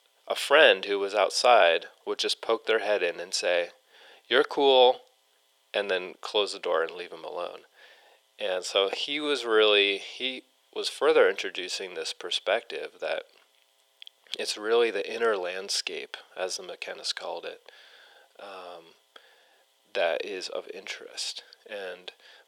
a friend who was outside would just poke their head in and say, "You're cool," and then close the door and leave him alone. And so he was really he was further introducing this perspective that it's really the inner landscape as the McKennis called it. Um, that is of interest. And